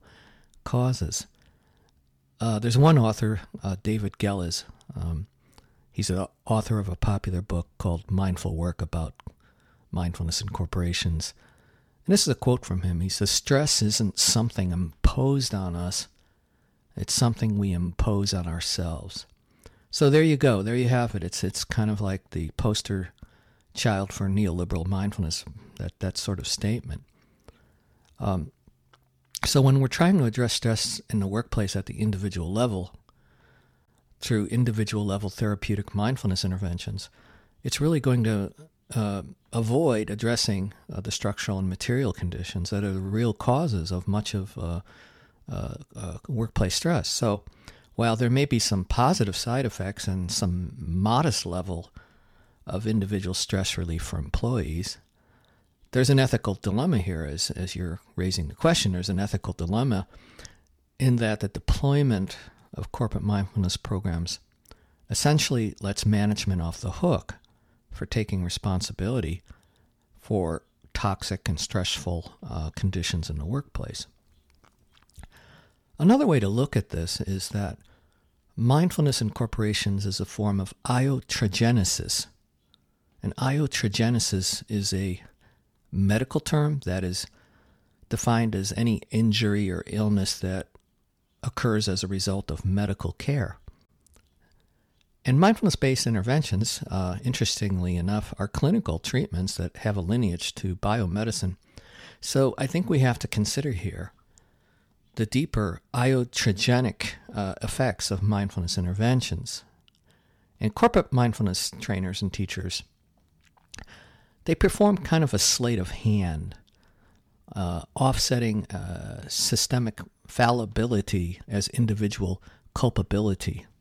causes. Uh, there's one author, uh, David Gellis. Um, he's an author of a popular book called Mindful Work about Mindfulness in Corporations. And this is a quote from him. He says, Stress isn't something imposed on us, it's something we impose on ourselves. So there you go. There you have it. It's it's kind of like the poster child for neoliberal mindfulness, that, that sort of statement. Um, so, when we're trying to address stress in the workplace at the individual level through individual level therapeutic mindfulness interventions, it's really going to uh, avoid addressing uh, the structural and material conditions that are the real causes of much of uh, uh, uh, workplace stress. So, while there may be some positive side effects and some modest level of individual stress relief for employees, there's an ethical dilemma here, as, as you're raising the question. There's an ethical dilemma in that the deployment of corporate mindfulness programs essentially lets management off the hook for taking responsibility for toxic and stressful uh, conditions in the workplace. Another way to look at this is that mindfulness in corporations is a form of iotrogenesis. And iotrogenesis is a Medical term that is defined as any injury or illness that occurs as a result of medical care. And mindfulness based interventions, uh, interestingly enough, are clinical treatments that have a lineage to biomedicine. So I think we have to consider here the deeper iotrogenic uh, effects of mindfulness interventions. And corporate mindfulness trainers and teachers. They perform kind of a slate of hand, uh, offsetting uh, systemic fallibility as individual culpability.